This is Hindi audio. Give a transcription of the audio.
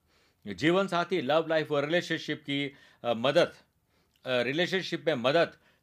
जीवन साथी लव लाइफ और रिलेशनशिप की uh, मदद रिलेशनशिप uh, में मदद